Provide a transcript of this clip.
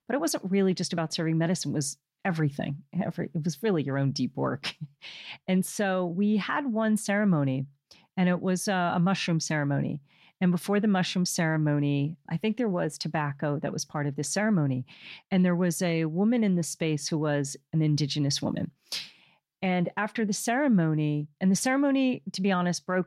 But it wasn't really just about serving medicine it was everything. It was really your own deep work. and so we had one ceremony and it was a mushroom ceremony. And before the mushroom ceremony, I think there was tobacco that was part of the ceremony. And there was a woman in the space who was an indigenous woman. And after the ceremony, and the ceremony, to be honest,